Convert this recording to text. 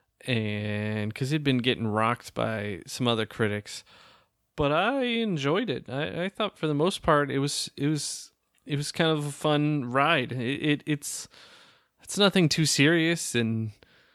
and cuz it'd been getting rocked by some other critics, but I enjoyed it. I I thought for the most part it was it was it was kind of a fun ride. It, it it's it's nothing too serious and